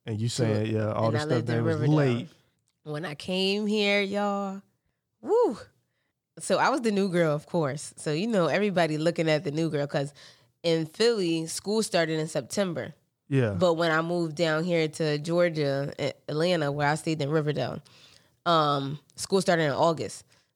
And you said, yeah. yeah, all the stuff lived that was Riverdale. late. When I came here, y'all, woo! So I was the new girl, of course. So you know everybody looking at the new girl because in Philly school started in September. Yeah. But when I moved down here to Georgia, Atlanta, where I stayed in Riverdale, um, school started in August.